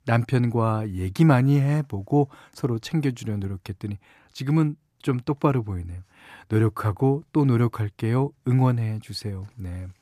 남편과 얘기 많이 해보고 서로 챙겨주려 노력했더니 지금은 좀똑바로 보이네요. 노력하고 또 노력할게요. 응원해 주세요. 네,